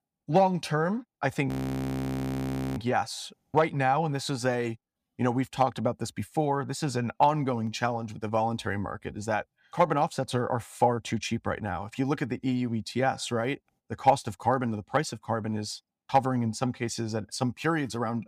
Long term, I think yes. Right now, and this is a, you know, we've talked about this before. This is an ongoing challenge with the voluntary market: is that carbon offsets are, are far too cheap right now. If you look at the EUETS, right, the cost of carbon, or the price of carbon, is hovering in some cases at some periods around